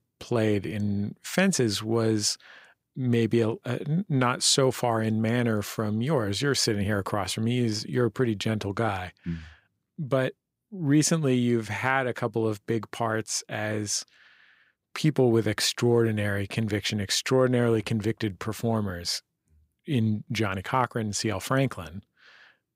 played in Fences was maybe a, a, not so far in manner from yours. You're sitting here across from me, you're a pretty gentle guy. Mm. But recently you've had a couple of big parts as people with extraordinary conviction, extraordinarily convicted performers. In Johnny Cochran and CL Franklin,